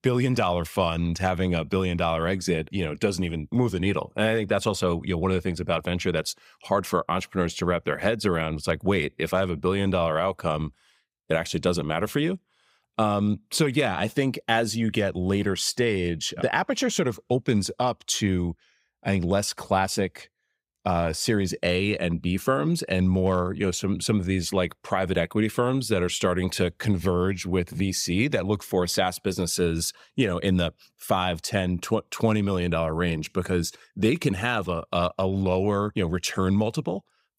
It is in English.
dollar fund having a billion dollar exit, you know, it doesn't even move the needle. And I think that's also, you know, one of the things about venture that's hard for entrepreneurs to wrap their heads around. It's like, wait, if I have a billion dollar outcome, it actually doesn't matter for you. Um, so yeah, I think as you get later stage, the aperture sort of opens up to I think less classic uh, Series A and B firms and more, you know, some some of these like private equity firms that are starting to converge with VC that look for SaaS businesses, you know, in the five, 10, tw- 20 million dollar range because they can have a, a a lower, you know, return multiple